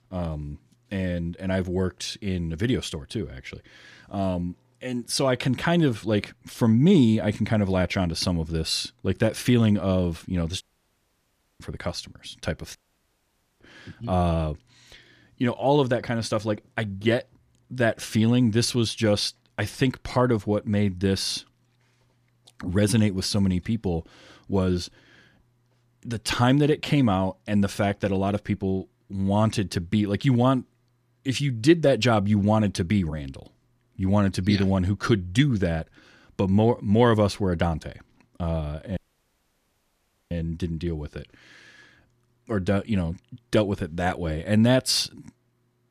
Um, and, and I've worked in a video store too, actually. Um, and so I can kind of like, for me, I can kind of latch on to some of this, like that feeling of, you know, this weren't for the customers type of thing. yeah. uh, you know, all of that kind of stuff. Like I get that feeling. This was just, I think part of what made this resonate with so many people was the time that it came out and the fact that a lot of people wanted to be like, you want, if you did that job, you wanted to be Randall. You wanted to be yeah. the one who could do that, but more more of us were a Dante uh, and and didn't deal with it, or de- you know dealt with it that way. And that's